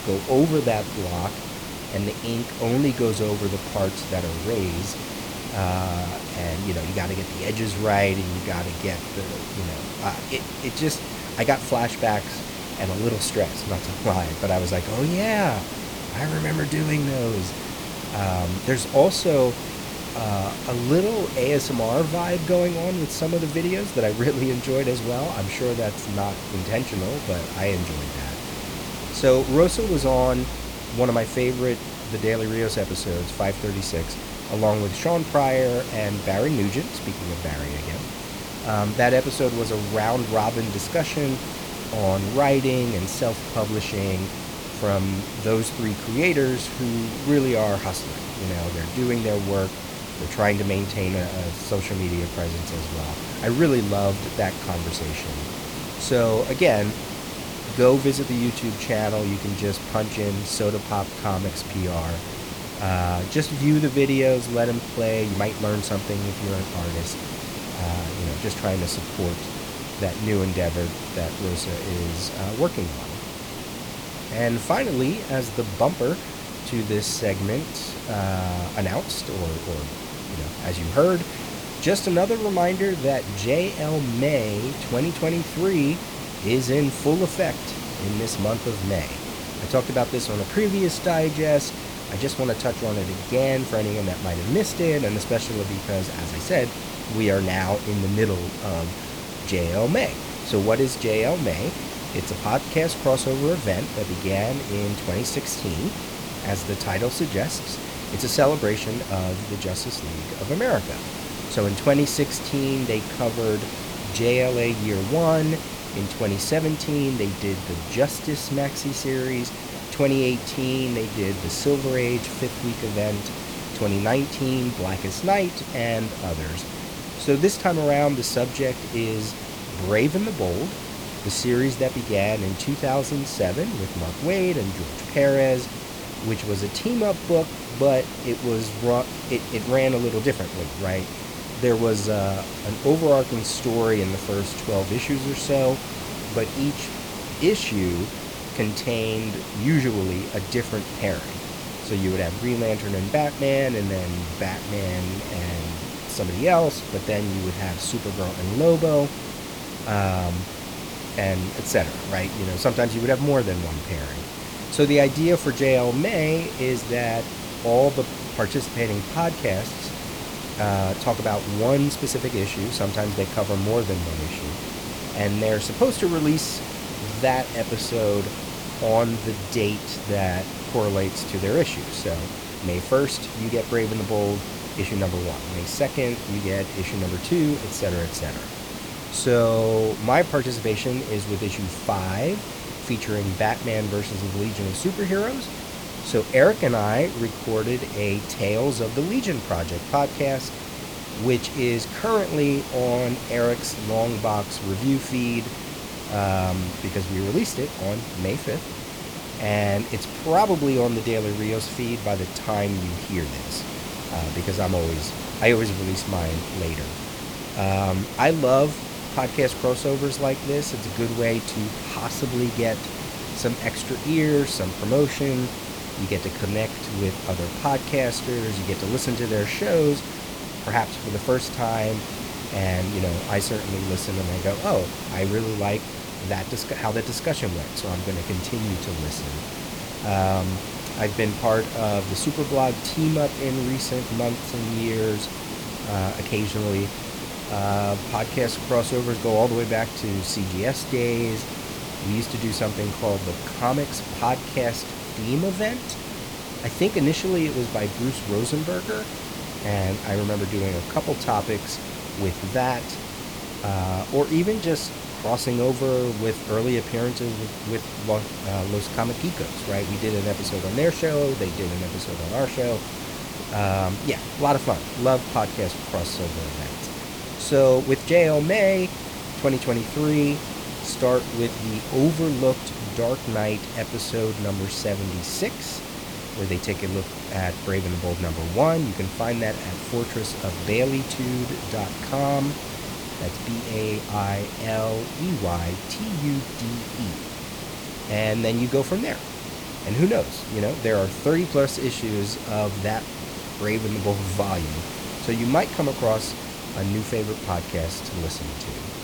go over that block and the ink only goes over the parts that are raised uh and you know you got to get the edges right and you got to get the you know uh it it just i got flashbacks and a little stress, not to lie, but I was like, "Oh yeah, I remember doing those." Um, there's also uh, a little ASMR vibe going on with some of the videos that I really enjoyed as well. I'm sure that's not intentional, but I enjoyed that. So Rosa was on one of my favorite The Daily Rios episodes, five thirty-six, along with Sean Pryor and Barry Nugent. Speaking of Barry again, um, that episode was a round robin discussion. On writing and self publishing from those three creators who really are hustling. You know, they're doing their work, they're trying to maintain a, a social media presence as well. I really loved that conversation. So, again, go visit the YouTube channel. You can just punch in Soda Pop Comics PR. Uh, just view the videos, let them play. You might learn something if you're an artist. Uh, you know, just trying to support. That new endeavor that Rosa is uh, working on, and finally, as the bumper to this segment, uh, announced or or you know as you heard, just another reminder that J.L. May twenty twenty three is in full effect in this month of May. I talked about this on a previous digest. I just want to touch on it again for anyone that might have missed it, and especially because, as I said, we are now in the middle of JL May. So what is JL May? It's a podcast crossover event that began in 2016. As the title suggests, it's a celebration of the Justice League of America. So in 2016, they covered JLA Year 1. In 2017, they did the Justice Maxi series. 2018, they did the Silver Age Fifth Week event. 2019, Blackest Night and others so this time around the subject is brave and the bold the series that began in 2007 with mark waid and george perez which was a team-up book but it was it, it ran a little differently right there was a, an overarching story in the first twelve issues or so but each issue contained usually a different pairing so you would have green lantern and batman and then batman and somebody else but then you would have supergirl and lobo um, and etc right you know sometimes you would have more than one pairing so the idea for jl may is that all the participating podcasts uh, talk about one specific issue sometimes they cover more than one issue and they're supposed to release that episode on the date that Correlates to their issue. So May 1st, you get Brave and the Bold, issue number one. May 2nd, you get issue number two, et cetera, et cetera. So my participation is with issue five, featuring Batman versus the Legion of Superheroes. So Eric and I recorded a Tales of the Legion project podcast, which is currently on Eric's long box review feed um, because we released it on May 5th. And it's probably on the Daily Rios feed by the time you hear this, uh, because I'm always I always release mine later. Um, I love podcast crossovers like this. It's a good way to possibly get some extra ears, some promotion. You get to connect with other podcasters. You get to listen to their shows, perhaps for the first time and you know i certainly listen and i go oh i really like that dis- how that discussion went so i'm going to continue to listen um, i've been part of the super blog team up in recent months and years uh, occasionally uh, podcast crossovers go all the way back to cgs days we used to do something called the comics podcast theme event i think initially it was by bruce rosenberger and i remember doing a couple topics with that, uh, or even just crossing over with early appearances with with lo- uh, Los Comic Ecos, right? We did an episode on their show, they did an episode on our show. Um, yeah, a lot of fun. Love podcast crossover events. So, with JL May 2023, start with the Overlooked Dark Knight episode number 76 where they take a look at Brave and the Bold number 1. You can find that at fortressofbaileytude.com. That's B A I L E Y T U D E. And then you go from there. And who knows, you know, there are 30 plus issues of that Brave and the Bold volume. So you might come across a new favorite podcast to listen to.